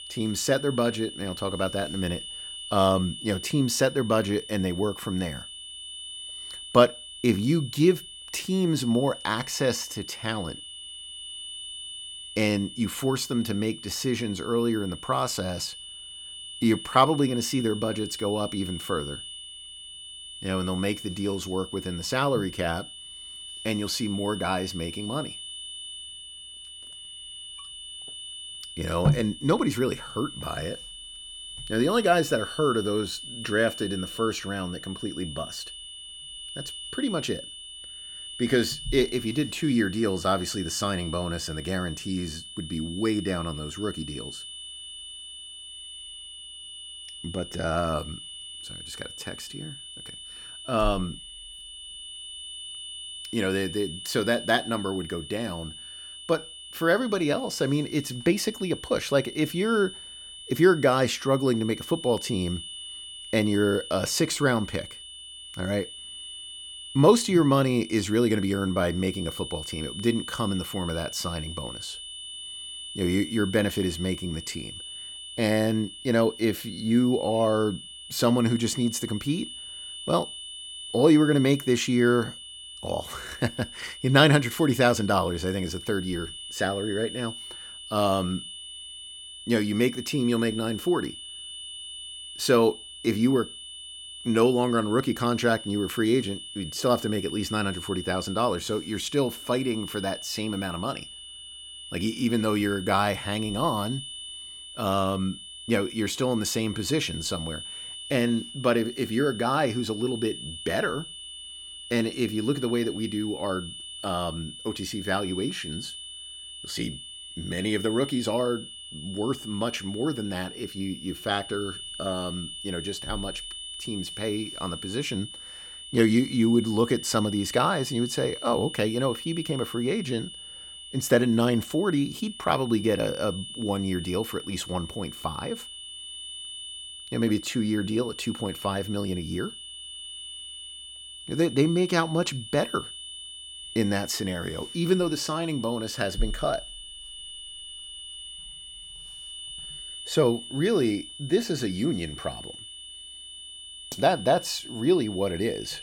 Teams set their budget, and I'll talk about that in a minute. Um, You know, teams set their budget and they work from there. But if you give teams more access to talent. And you force them to make decisions earlier in the process, you're probably going to see their budgets go up even further. You know, and they'll make the deals work within the salary cap, and you'll see more guys making money. You know, and nobody's really hurt by it. Now, the only guys that are hurt are those drafted in the first round that completely bust. That's pretty much it because if you did two year deals obviously the signing bonus and the guarantees would be way down on those rookie deals but um, sorry I just got a text here okay um, you know they, they, so that, that number would go down but for everybody else, I mean it's basically a push like if you're if you're a guy struggling to make a football team and you're a six round pick all right? Most of your money is really going to be earned by making a football team. It didn't come in the form of that signing bonus. You know, you, your benefit is making the team, and you know if you are someone who just needs to compete, well, all you were going to make this year, oh, all nine hundred forty thousand dollars, I think, is a third year salary right now. Um, you know, you make the team, you'll make nine forty. So if you were no longer on a rookie contract and you were a free agent, you'd still have to make at least $940,000. So you're still fighting for that same amount of money. Like, even though you're a guy hanging on, um, you know, you're still in the same position somewhere. And, but if, if you're a guy who's a little bit better, and if you look at the way that we do our um, OTC valuations, you'll see many of the rookies are worth much more than that if you, you factor, um, you know, just how much teams pay on the position you know you you would look at some of these guys and you would say oh okay you know if he became a free agent instead of 940 he'd probably get a, a one-year deal for at least 1.5 yeah you know, maybe a two-year deal at 2.5 million a year you know, they, they make out much better in that scenario even though the signing bonus has been cut so really this is a union problem. That that's really what it is,